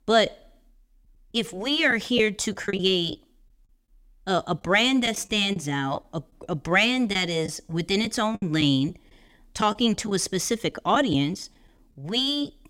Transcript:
But if we are here to create a, a brand that stands out, a, a brand that is within its own lane, talking to a specific audience, we